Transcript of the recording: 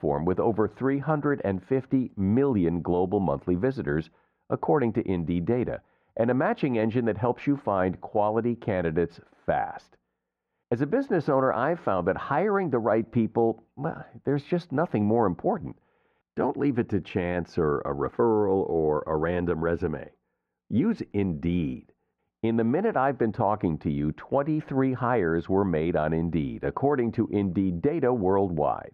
with over 350 million global monthly visitors according to Indeed data and a matching engine that helps you find quality candidates fast. As a business owner, I've found that hiring the right people, well, there's just nothing more important. Don't leave it to chance or a referral or a random resume. Use Indeed. In the minute I've been talking to you, 23 hires were made on Indeed, according to Indeed data